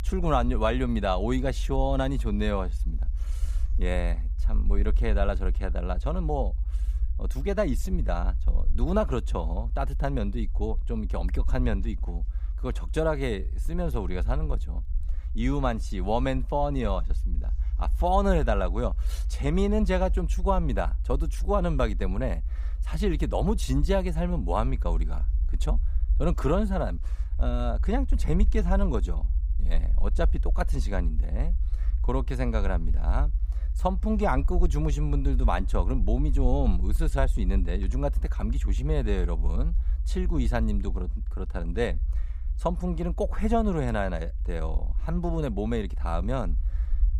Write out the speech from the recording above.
출근 완, 완료입니다. 오이가 시원하니 좋네요 하셨습니다. 예, 참뭐 이렇게 해달라 저렇게 해달라. 저는 뭐두개다 어, 있습니다. 저 누구나 그렇죠. 따뜻한 면도 있고 좀 이렇게 엄격한 면도 있고 그걸 적절하게 쓰면서 우리가 사는 거죠. 이우만 씨 워맨 펀이요 하셨습니다. 아 펀을 해달라고요? 재미는 제가 좀 추구합니다. 저도 추구하는 바이 기 때문에 사실 이렇게 너무 진지하게 살면 뭐 합니까 우리가 그죠? 저는 그런 사람 어, 그냥 좀 재밌게 사는 거죠. 예, 어차피 똑같은 시간인데 그렇게 생각을 합니다. 선풍기 안 끄고 주무신 분들도 많죠. 그럼 몸이 좀 으스스할 수 있는데 요즘 같은 때 감기 조심해야 돼요, 여러분. 칠구 이사님도 그렇, 그렇다는데 선풍기는 꼭 회전으로 해놔야 돼요. 한 부분에 몸에 이렇게 닿으면